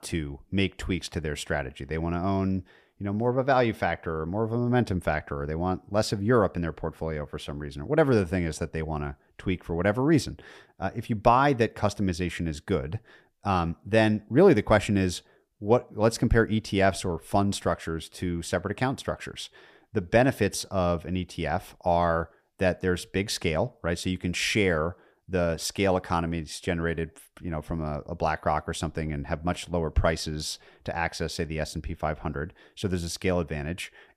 to make tweaks to their strategy, they want to own you know more of a value factor or more of a momentum factor or they want less of europe in their portfolio for some reason or whatever the thing is that they want to tweak for whatever reason uh, if you buy that customization is good um, then really the question is what let's compare etfs or fund structures to separate account structures the benefits of an etf are that there's big scale right so you can share the scale economies generated, you know, from a, a BlackRock or something, and have much lower prices to access, say, the S and P 500. So there's a scale advantage,